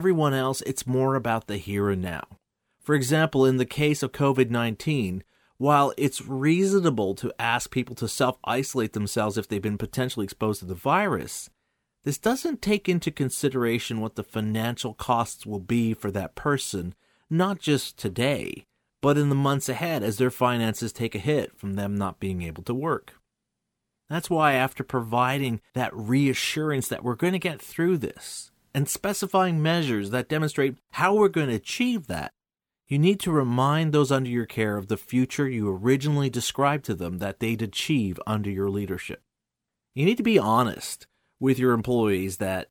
else, it's more about the here and now. For example, in the case of COVID 19, while it's reasonable to ask people to self isolate themselves if they've been potentially exposed to the virus, this doesn't take into consideration what the financial costs will be for that person, not just today, but in the months ahead as their finances take a hit from them not being able to work. That's why, after providing that reassurance that we're going to get through this, and specifying measures that demonstrate how we're going to achieve that you need to remind those under your care of the future you originally described to them that they'd achieve under your leadership you need to be honest with your employees that